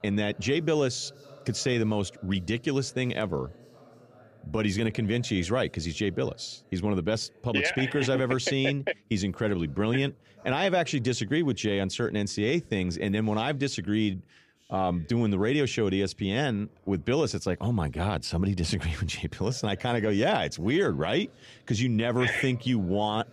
and that jay billis could say the most ridiculous thing ever but he's going to convince you he's right because he's Jay Billis. He's one of the best public yeah. speakers I've ever seen. he's incredibly brilliant, and I have actually disagreed with Jay on certain NCA things. And then when I've disagreed, um, doing the radio show at ESPN with Billis, it's like, oh my god, somebody disagreed with Jay Billis, and I kind of go, yeah, it's weird, right? Because you never think you want